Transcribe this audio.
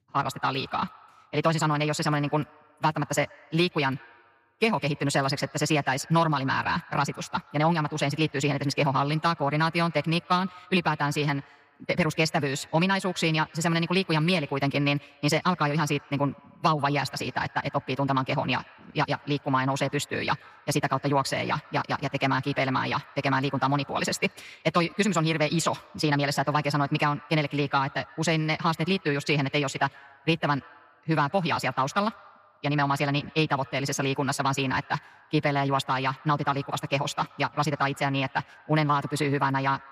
harrastetaan liikaa. Eli toisin sanoen ei ole se sellainen niin kuin välttämättä se liikkujan keho kehittynyt sellaiseksi, että se sietäisi normaalimäärää rasitusta. Ja ne ongelmat usein sitten liittyy siihen, että esimerkiksi kehohallintaa, koordinaatioon, tekniikkaan, ylipäätään siihen pe- peruskestävyysominaisuuksiin ja se semmoinen niin liikkujan mieli kuitenkin, niin, niin, se alkaa jo ihan siitä niin kuin siitä, että, että oppii tuntemaan kehon ja, ja, ja liikkumaan ja nousee pystyyn ja ja sitä kautta juokseen ja, ja, ja, ja tekemään, kiipeilemään ja tekemään liikuntaa monipuolisesti. Että toi kysymys on hirveän iso siinä mielessä, että on vaikea sanoa, että mikä on kenellekin liikaa. Että usein ne haasteet liittyy just siihen, että ei ole sitä riittävän hyvää pohjaa siellä taustalla. Ja nimenomaan siellä niin, ei tavoitteellisessa liikunnassa, vaan siinä, että ja juostaan ja nautitaan liikkuvasta kehosta ja rasitetaan itseään niin, että unenlaatu pysyy hyvänä ja